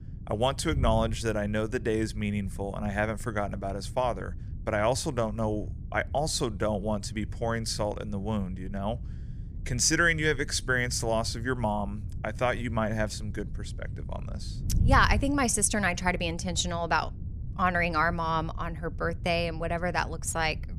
i want to acknowledge that i know the day is meaningful and i haven't forgotten about his father but i also don't know i also don't want to be pouring salt in the wound you know. considering you have experienced the loss of your mom i thought you might have some good perspective on this yeah i think my sister and i try to be intentional about. Honoring our mom on her birthday and whatever that looks like